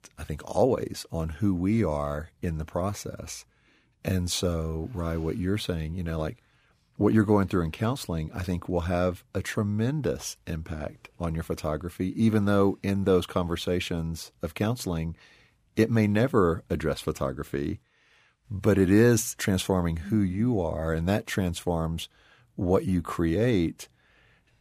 I think, always on who we are in the process. And so, mm-hmm. Rye, what you're saying, you know, like. What you're going through in counseling, I think, will have a tremendous impact on your photography, even though in those conversations of counseling, it may never address photography, but it is transforming who you are, and that transforms what you create.